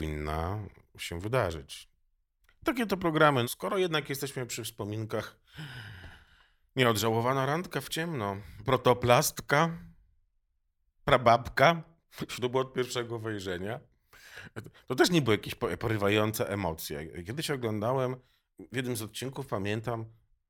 się wydarzyć. Takie to programy. Skoro jednak jesteśmy przy wspominkach. nieodżałowana randka w ciemno. Protoplastka, prababka, było od pierwszego wejrzenia, to też nie było jakieś porywające emocje. Kiedyś oglądałem, w jednym z odcinków, pamiętam,